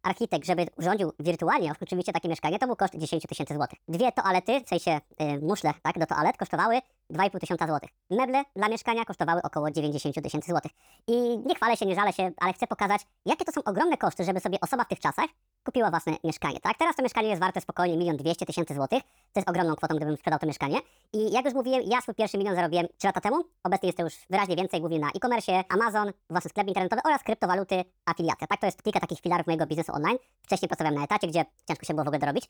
architekt, żeby urządził wirtualnie oczywiście takie mieszkanie, to był koszt 10 tysięcy złotych. Dwie toalety, w sensie yy, muszle tak, do toalet, kosztowały 2,5 tysiąca złotych. Meble dla mieszkania kosztowały około 90 tysięcy złotych. I nie chwalę się, nie żalę się, ale chcę pokazać, jakie to są ogromne koszty, żeby sobie osoba w tych czasach kupiła własne mieszkanie. Tak? Teraz to mieszkanie jest warte spokojnie 1 200 mln złotych, to jest ogromną kwotą, gdybym sprzedał to mieszkanie. I jak już mówiłem, ja swój pierwszy milion zarobiłem 3 lata temu. Obecnie jest to już wyraźnie więcej, głównie na e-commerce, Amazon, własne sklepy internetowe oraz kryptowaluty, afiliacja. Tak, to jest kilka takich filarów mojego biznesu online. Wcześniej pracowałem na etacie, gdzie ciężko się było w ogóle dorobić.